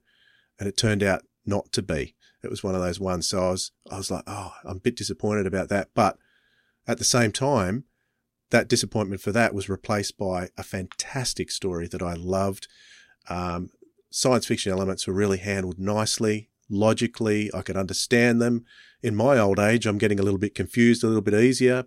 And it turned out not to be. It was one of those ones. So I was, I was like, oh, I'm a bit disappointed about that. But at the same time, that disappointment for that was replaced by a fantastic story that I loved. Um, Science fiction elements were really handled nicely, logically. I could understand them. In my old age, I'm getting a little bit confused, a little bit easier,